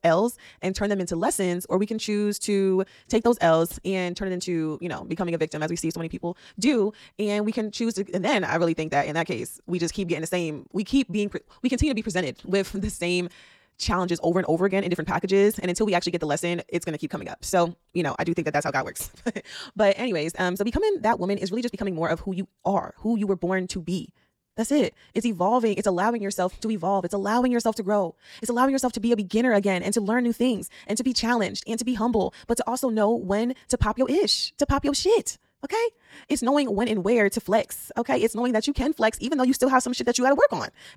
L's and turn them into lessons, or we can choose to take those L's and turn it into, you know, becoming a victim, as we see so many people do and we can choose to and then i really think that in that case we just keep getting the same we keep being pre, we continue to be presented with the same challenges over and over again in different packages and until we actually get the lesson it's gonna keep coming up so you know i do think that that's how god works but anyways um so becoming that woman is really just becoming more of who you are who you were born to be that's it it's evolving. It's allowing yourself to evolve. It's allowing yourself to grow. It's allowing yourself to be a beginner again and to learn new things and to be challenged and to be humble, but to also know when to pop your ish, to pop your shit. Okay? It's knowing when and where to flex. Okay? It's knowing that you can flex even though you still have some shit that you gotta work on.